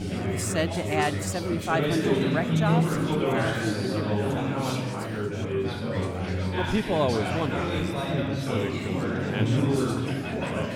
said to add seventy five hundred direct jobs and two thousand indirect jobs when it's finished. Well, people always wonder as the Cleveland Clinic goes international and opens